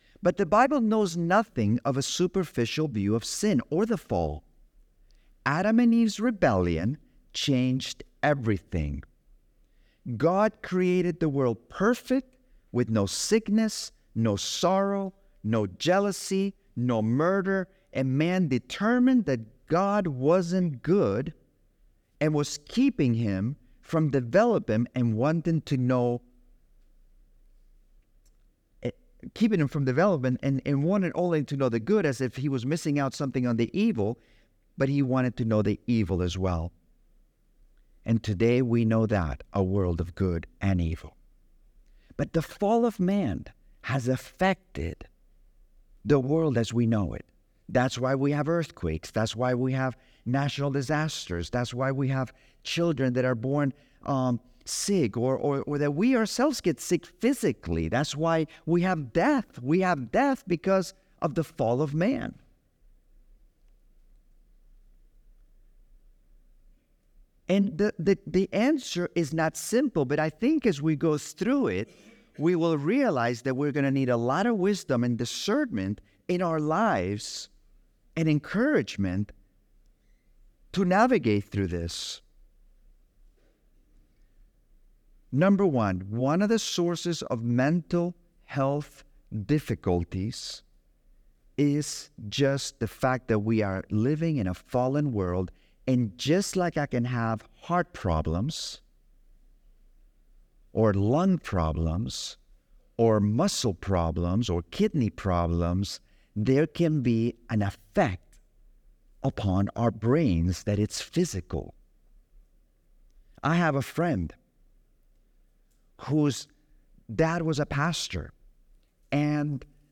but the bible knows nothing of a superficial view of sin or the fall adam and eve's rebellion changed everything god created the world perfect with no sickness no sorrow no jealousy no murder and man determined that god wasn't good and was keeping him from developing and wanting to know keeping him from development and, and wanting only to know the good as if he was missing out something on the evil but he wanted to know the evil as well and today we know that a world of good and evil. But the fall of man has affected the world as we know it. That's why we have earthquakes. That's why we have national disasters. That's why we have children that are born um, sick or, or, or that we ourselves get sick physically. That's why we have death. We have death because of the fall of man. And the, the, the answer is not simple, but I think as we go through it, we will realize that we're going to need a lot of wisdom and discernment in our lives and encouragement to navigate through this. Number one, one of the sources of mental health difficulties is just the fact that we are living in a fallen world. And just like I can have heart problems or lung problems or muscle problems or kidney problems, there can be an effect upon our brains that it's physical. I have a friend whose dad was a pastor, and